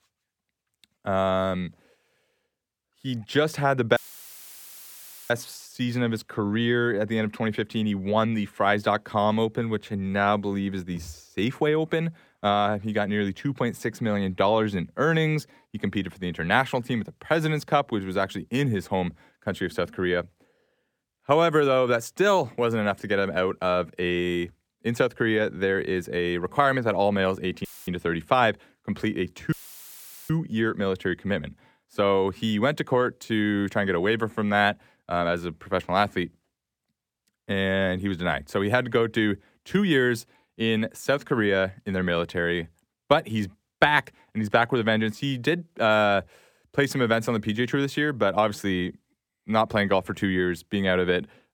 um he just had the best season of his career at the end of 2015 he won the Fries.com Open which I now believe is the Safeway Open uh, he got nearly 2.6 million dollars in earnings he competed for the international team at the President's Cup which was actually in his home country of South Korea However though that still wasn't enough to get him out of a in South Korea there is a requirement that all males 18 to 35 complete a 2 year military commitment so, he went to court to try and get a waiver from that uh, as a professional athlete, and he was denied. So, he had to go to two years in South Korea in their military, but he's back, and he's back with a vengeance. He did uh, play some events on the PJ Tour this year, but obviously not playing golf for two years, being out of it,